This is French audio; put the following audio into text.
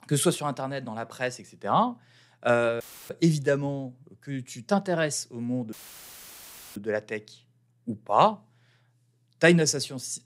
que ce soit sur Internet, dans la presse, etc. Euh, évidemment, que tu t'intéresses au monde de la tech ou pas, tu une as